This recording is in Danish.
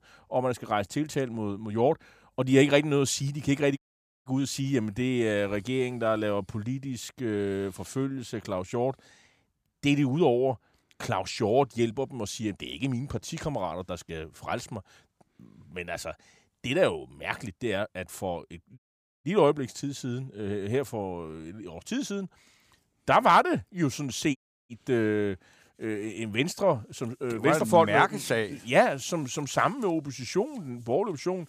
om man skal rejse tiltal mod, mod Hjort. Og de har ikke rigtig noget at sige. De kan ikke rigtig gå ud og sige, at det er regeringen, der laver politisk forfølgelse af Claus Hjort. Det er det udover, Claus Short hjælper dem og siger, at det er ikke mine partikammerater, der skal frelse mig. Men altså, det der er jo mærkeligt, det er, at for et lille tid siden, her for et års tid siden, der var det jo sådan set øh, en venstre, som, det venstrefolk, en mærkesag. Løb, ja, som, som sammen med oppositionen, borgerlig oppositionen,